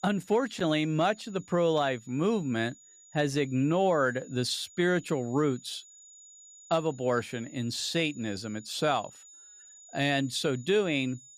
unfortunately, much of the pro life movement has ignored the spiritual roots of abortion in Satanism itself. And so doing,